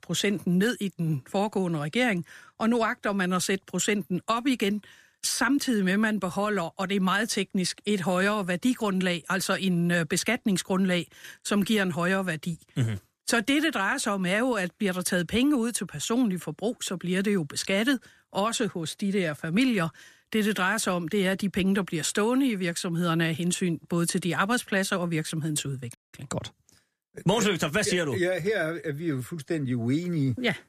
procenten ned i den foregående regering, og nu agter man at sætte procenten op igen, samtidig med, at man beholder, og det er meget teknisk, et højere værdigrundlag, altså en beskatningsgrundlag, som giver en højere værdi. Mm-hmm. Så det, det drejer sig om, er jo, at bliver der taget penge ud til personlig forbrug, så bliver det jo beskattet, også hos de der familier. Det, det drejer sig om, det er at de penge, der bliver stående i virksomhederne af hensyn både til de arbejdspladser og virksomhedens udvikling. Godt. Målsøfter, hvad siger jeg, du? Ja, her er vi jo fuldstændig uenige. Ja.